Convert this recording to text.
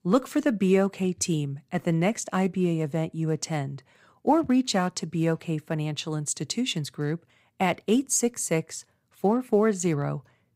Look for the BOK team at the next IBA event you attend. Or reach out to BOK Financial Institutions Group at 866 440